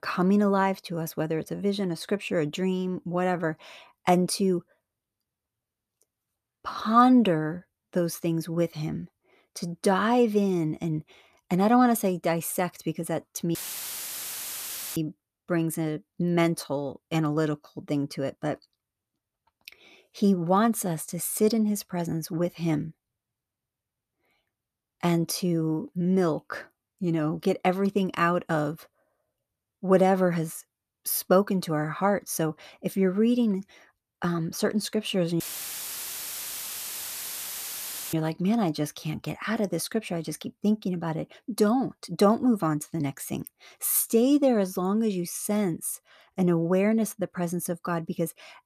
coming alive to us, whether it's a vision, a scripture, a dream, whatever, and to ponder those things with Him, to dive in and and i don't want to say dissect because that to me brings a mental analytical thing to it but he wants us to sit in his presence with him and to milk you know get everything out of whatever has spoken to our hearts so if you're reading um, certain scriptures and you're like man i just can't get out of this scripture i just keep thinking about it don't don't move on to the next thing stay there as long as you sense an awareness of the presence of god because